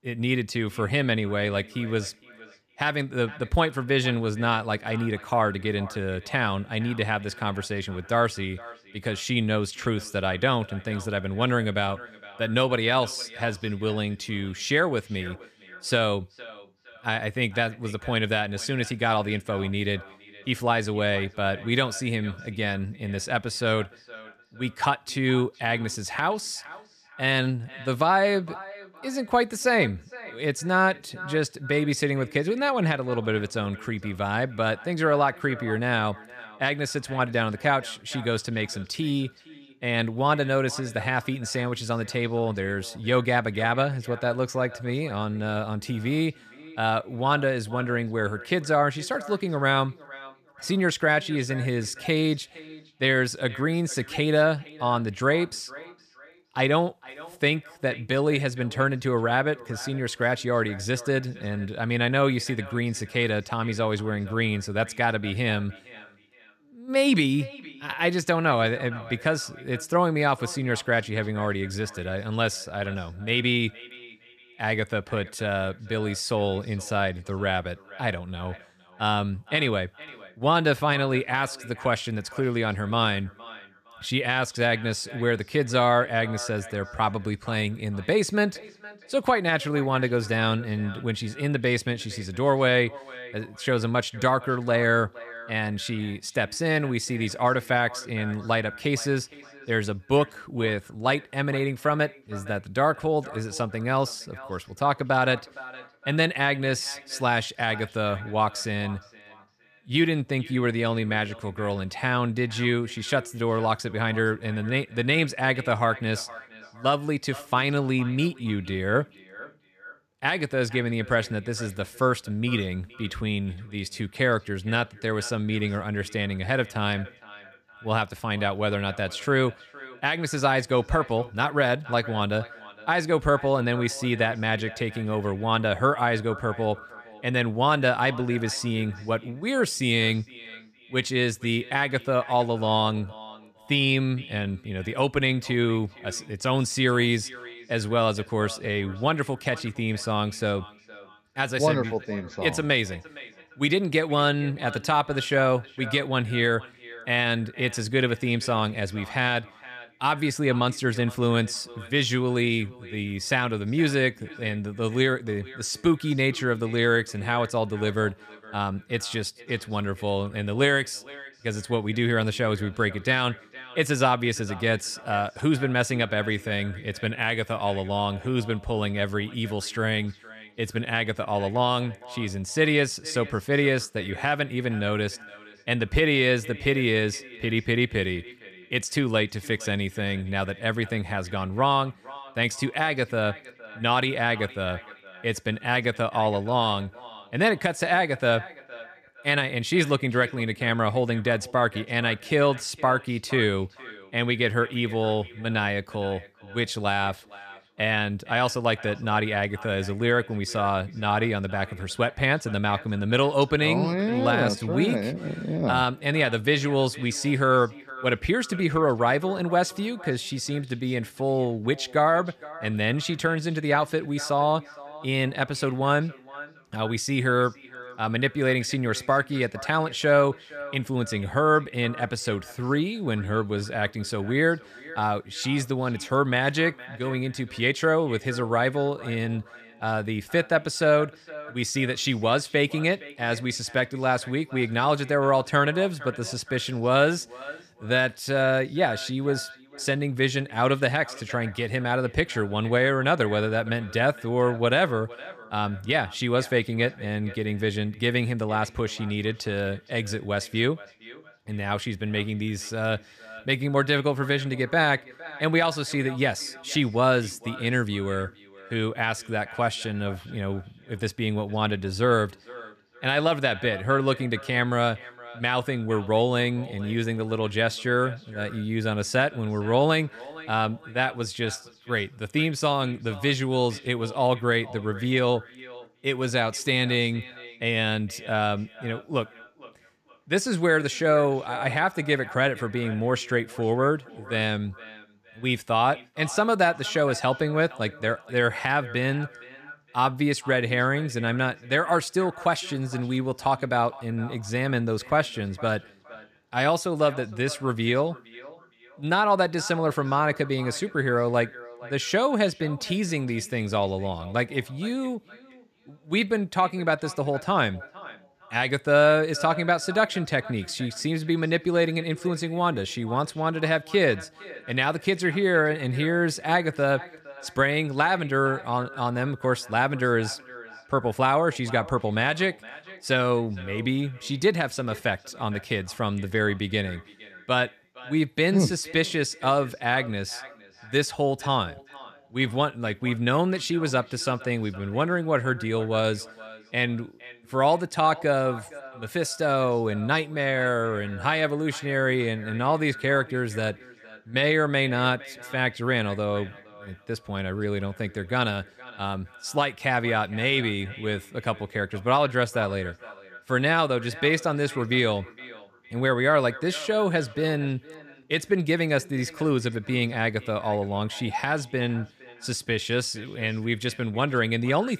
it needed to for him anyway like he was having the, the point for vision was not like i need a car to get into town i need to have this conversation with darcy because she knows truths that i don't and things that i've been wondering about that nobody else has been willing to share with me so i, I think that was the point of that and as soon as he got all the info we needed he flies away but we don't see him again in this episode we cut to agnes's house and the vibe isn't quite the same it's not just babysitting with kids. When well, that one had a little bit of its own creepy vibe, but things are a lot creepier now. Agnes sits Wanda down on the couch. She goes to make some tea, and Wanda notices the half eaten sandwiches on the table. There's Yo Gabba Gabba, is what that looks like to me on, uh, on TV. Uh, Wanda is wondering where her kids are. She starts looking around. Senior Scratchy is in his cage. There's a green cicada on the drapes. I don't. Think that Billy has been turned into a rabbit because Senior Scratchy already existed. And I mean, I know you see the green cicada. Tommy's always wearing green, so that's got to be him. Maybe. I just don't know. I, I, because it's throwing me off with Senior Scratchy having already existed. I, unless, I don't know. Maybe Agatha put uh, Billy's soul inside the rabbit. I don't know. Um, anyway, Wanda finally asks the question that's clearly on her mind. She asks Agnes where the kids are. Agnes says they're probably playing in the basement. So, quite naturally, Wanda goes down. And when she's in the basement, she sees a doorway. It shows a much darker layer. And she steps in. We see these artifacts in light up cases. There's a book with light emanating from it. Is that the dark hold? Is it something else? Of course, we'll talk about it. And then Agnes slash Agatha walks in. You didn't think you were the only magical girl in town, did you? She shuts the door, locks it behind her, and the, na- the name's Agatha Harkness. Lovely to finally meet you, dear. Agatha is giving the impression that this is the first meeting between these two characters, not that there was some meeting or understanding ahead of time. We'll have to find out whether or not that's true. Agnes's eyes go purple, not red, like Wanda. Eyes go purple, and then we see that magic taking over Wanda. Her eyes go purple and then Wanda i believe is seeing what we're seeing which is the Agatha all along theme and you know the opening to a, its own series as well as of course a wonderful catchy theme song so as i wonderful said before, theme song. it's amazing we didn't get one at the top of the show we get one here and it's as good of a theme song as we've had Obviously, a Munster's influence visually, the sound of the music and the, the lyric, the, the spooky nature of the lyrics and how it's all delivered. Um, it's just it's wonderful. And the lyrics, because it's what we do here on the show as we break it down. It's as obvious as it gets. Uh, who's been messing up everything? It's been Agatha all along. Who's been pulling every evil string? It's been Agatha all along. She's insidious, so perfidious that you haven't even noticed. And the pity is the pity is pity, pity, pity it's too late to fix anything now that everything has gone wrong thanks to agatha naughty agatha it's been agatha all along and then it cuts to agatha and i and she's looking directly into camera holding dead sparky and i killed sparky too and we get her evil maniacal witch laugh and i also like that naughty agatha is a lyric when we saw naughty on the back of her sweatpants in the malcolm in the middle opening oh, yeah, last week okay. yeah. Um, and yeah the visuals we see her what appears to be her arrival in Westview, because she seems to be in full witch garb, and then she turns into the outfit we saw in episode one. Uh, we see her uh, manipulating Senior Sparky at the talent show, influencing Herb in episode three when Herb was acting so weird. Uh, she's the one; it's her magic going into Pietro with his arrival in uh, the fifth episode. We see that she was faking it, as we suspected last week. We acknowledge that there were alternatives, but the suspicion was. That, uh, yeah, she was sending vision out of the hex to try and get him out of the picture one way or another, whether that meant death or whatever. Um, yeah, she was faking it and getting vision, giving him the last push he needed to exit Westview. And now she's been making these, uh, making it more difficult for vision to get back. And we also see that, yes, she was the interviewer who asked that question of, you know, if this being what Wanda deserved. And I loved that bit, her looking to camera mouthing we're rolling and using the little gesture that you use on a set when we're rolling um, that was just great the theme song the visuals it was all great the reveal it was outstanding and um you know look this is where the show i have to give it credit for being more straightforward than we've thought and some of that the show is helping with like there there have been Obvious red herrings, and I'm not there are still questions, and we will talk about and examine those questions. But I also love that this reveal, not all that dissimilar from Monica being a superhero, like the show has been teasing these things all along. Like if you, we've been talking about this the whole time. Agatha is talking about seduction techniques. She seems to be manipulating and influencing Wanda. She wants Wanda to have kids. And now the kids are here, and here's Agatha spraying lavender on, on them of course lavender is purple flower she's got purple magic so maybe she did have some effect on the kids from the very beginning but we've been mm. suspicious of agnes this whole time we've want, like we've known that she was up to something we've been wondering what her deal was and for all the talk of mephisto and nightmare and high evolutionary and, and all these characters that may or may not factor in although at this point, I really don't think they're gonna. Um, slight caveat, maybe with a couple characters, but I'll address that later. For now, though, just based on this reveal and where we are, like this show has been, it's been giving us these clues of it being Agatha all along. She has been suspicious, and we've just been wondering. And the only